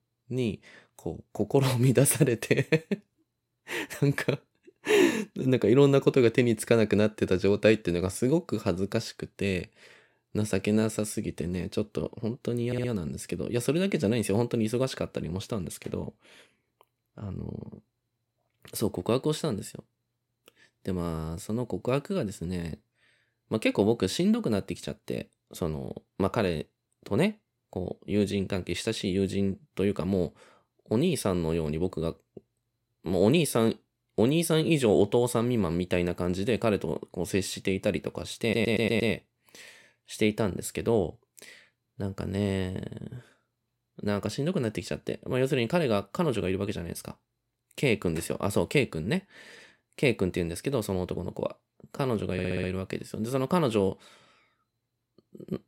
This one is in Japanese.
、に、こう、心を乱されて 、なんか 、なんかいろんなことが手につかなくなってた状態っていうのがすごく恥ずかしくて、情けなさすぎてね、ちょっと本当に嫌なんですけど、いや、それだけじゃないんですよ。本当に忙しかったりもしたんですけど、あの、そう、告白をしたんですよ。で、まあ、その告白がですね、まあ結構僕しんどくなってきちゃって、その、まあ彼とね、友人関係親しい友人というかもう、お兄さんのように僕が、もうお兄さん、お兄さん以上お父さん未満みたいな感じで彼とこう接していたりとかして、していたんですけど、なんかね、なんかしんどくなってきちゃって。まあ要するに彼が、彼女がいるわけじゃないですか。ケイ君ですよ。あ、そう、ケイ君ね。ケイ君って言うんですけど、その男の子は。彼女がいるわけですよ。で、その彼女